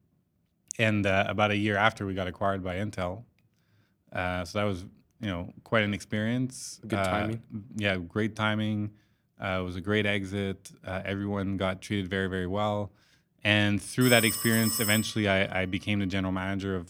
and uh, about a year after we got acquired by Intel. Uh, so that was, you know, quite an experience. Good timing. Uh, yeah, great timing. Uh, it was a great exit. Uh, everyone got treated very, very well. And through that experience, eventually I, I became the general manager of,